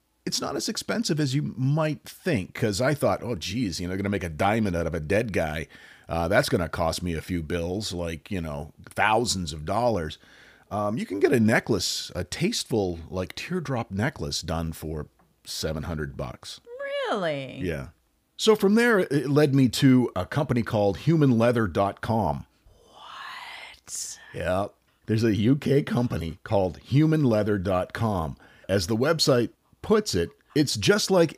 It's not as expensive as you might think. Because I thought, oh, geez, you know, going to make a diamond out of a dead guy, uh, that's going to cost me a few bills, like you know, thousands of dollars. Um, you can get a necklace, a tasteful like teardrop necklace, done for seven hundred bucks. Really? Yeah. So, from there, it led me to a company called humanleather.com. What? Yeah, there's a UK company called humanleather.com. As the website puts it, it's just like